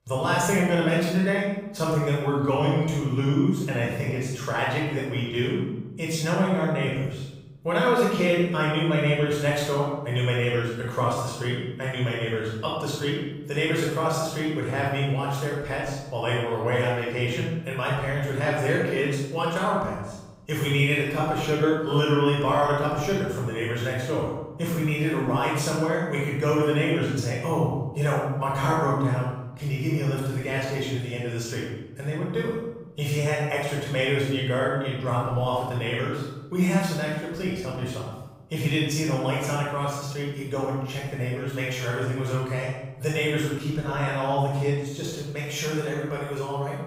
The last thing I'm going to mention today something that we're going to lose, and I think it's tragic that we do. It's knowing our neighbors. When I was a kid, I knew my neighbors next door. I knew my neighbors across the street. I knew my neighbors up the street. The neighbors across the street would have me watch their pets while they were away on vacation, and my parents would have their kids watch our pets. If we needed a cup of sugar, literally borrowed a cup of sugar from the neighbors next door. If we needed a ride somewhere, we could go to the neighbors and say, Oh, you know, my car broke down. Can you give me a lift to the gas station at the end of the street? And they would do it. If you had extra tomatoes in your garden, you'd drop them off at the neighbors. We have some extra. Please help yourself. If you didn't see the lights on across the street, you'd go and check the neighbors, make sure everything was okay. The neighbors would keep an eye on all the kids just to make sure that everybody was all right.